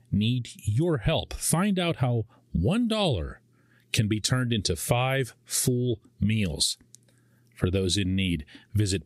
need your help find out how 1 can be turned into 5 full meals for those in need visit